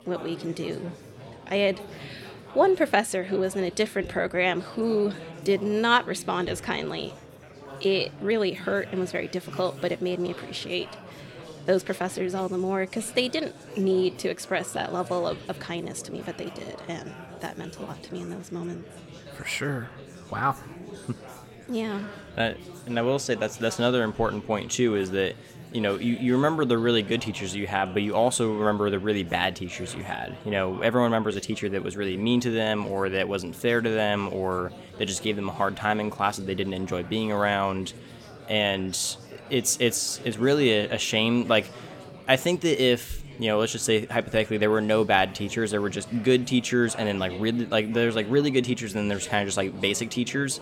what we can do i had one professor who was in a different program who did not respond as kindly it really hurt and was very difficult but it made me appreciate those professors all the more because they didn't need to express that level of, of kindness to me but they did and that meant a lot to me in those moments for sure wow yeah and i, and I will say that's that's another important point too is that you know you, you remember the really good teachers you have but you also remember the really bad teachers you had you know everyone remembers a teacher that was really mean to them or that wasn't fair to them or that just gave them a hard time in class that they didn't enjoy being around and it's it's it's really a, a shame like i think that if you know let's just say hypothetically there were no bad teachers there were just good teachers and then like really like there's like really good teachers and then there's kind of just like basic teachers